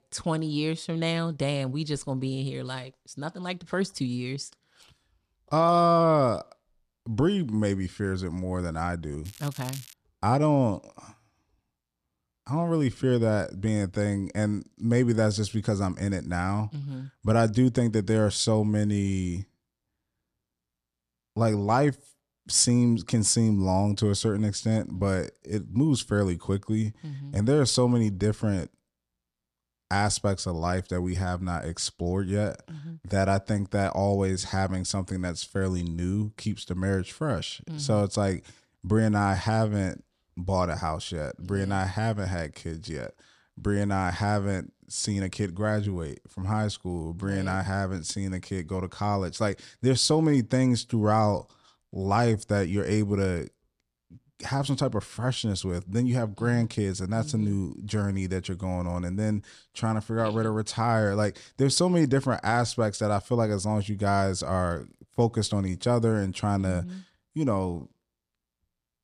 20 years from now damn we just gonna be in here like it's nothing like the first two years uh brie maybe fears it more than i do okay i don't i don't really fear that being a thing and maybe that's just because i'm in it now mm-hmm. but i do think that there are so many like life Seems can seem long to a certain extent, but it moves fairly quickly. Mm -hmm. And there are so many different aspects of life that we have not explored yet Mm -hmm. that I think that always having something that's fairly new keeps the marriage fresh. Mm -hmm. So it's like Bri and I haven't bought a house yet, Bri and I haven't had kids yet, Bri and I haven't seen a kid graduate from high school, Bri and I haven't seen a kid go to college. Like, there's so many things throughout life that you're able to have some type of freshness with then you have grandkids and that's mm-hmm. a new journey that you're going on and then trying to figure out where to retire like there's so many different aspects that i feel like as long as you guys are focused on each other and trying to mm-hmm. you know